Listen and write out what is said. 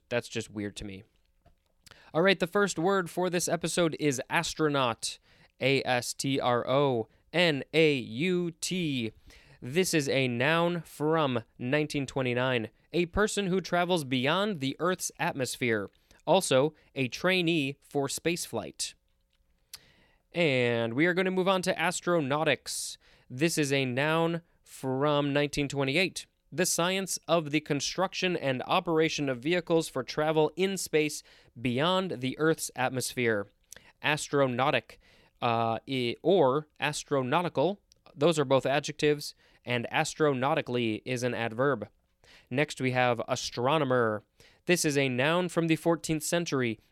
that's just weird to me. All right, the first word for this episode is astronaut. A s t r o n a u t. This is a noun from 1929. A person who travels beyond the Earth's atmosphere. Also, a trainee for spaceflight. And we are going to move on to astronautics. This is a noun from 1928. The science of the construction and operation of vehicles for travel in space beyond the Earth's atmosphere. Astronautic, uh, or astronautical, those are both adjectives, and astronautically is an adverb. Next, we have astronomer. This is a noun from the 14th century.